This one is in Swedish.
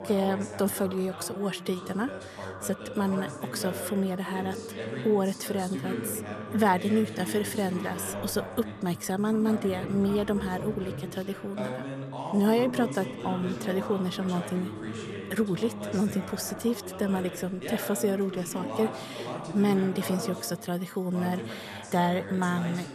de följer ju också årstiderna så att man också får med det här att året förändrats, världen utanför förändras och så uppmärksammar man det med de här olika traditionerna. Nu har jag ju pratat om traditioner som någonting roligt, någonting positivt där man liksom träffas och gör roliga saker. Men det finns ju också traditioner där man